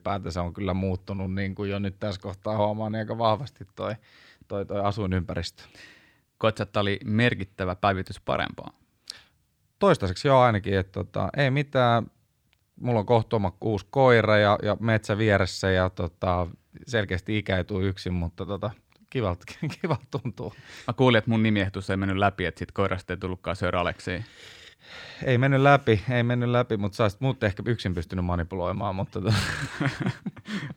on kyllä muuttunut niin kuin jo nyt tässä kohtaa huomaan niin aika vahvasti toi, toi, toi asuinympäristö. Koitsa, oli merkittävä päivitys parempaan? Toistaiseksi on ainakin, että tota, ei mitään. Mulla on kuusi koira ja, ja metsä vieressä ja tota, selkeästi ikä tuu yksin, mutta tota, kiva kivalt tuntuu. Mä kuulin, että mun nimehtys ei mennyt läpi, että sit koirasta ei tullutkaan Ei mennyt läpi, ei mennyt läpi, mutta sä olisit muuten ehkä yksin pystynyt manipuloimaan, mutta to...